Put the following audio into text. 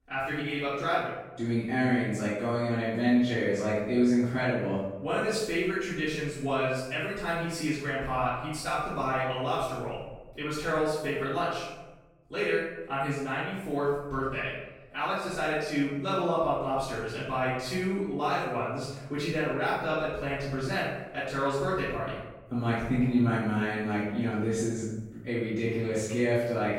after he gave up driving. Doing errands, like going on adventures, like it was incredible. One of his favorite traditions was every time he'd see his grandpa, he'd stop to buy a lobster roll. It was Terrell's favorite lunch. Later, on his 94th birthday, Alex decided to level up on lobsters and buy two live ones, which he then wrapped up and planned to present at Terrell's birthday party. I'm like thinking in my mind, like, you know, this is a ridiculous gift,